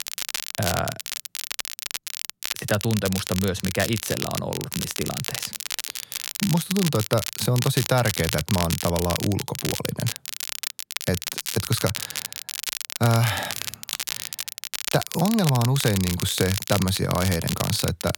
ää, sitä tuntemusta myös, mikä itsellä on ollut niissä tilanteissa? Musta tuntuu, että se on tosi tärkeää, että mä oon tavallaan ulkopuolinen. Et, et koska, äh, ongelma on usein niinku se tämmöisiä aiheiden kanssa, että,